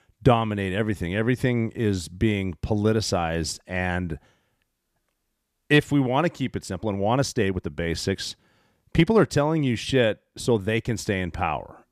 dominate everything everything is being politicized and if we want to keep it simple and want to stay with the basics people are telling you shit so they can stay in power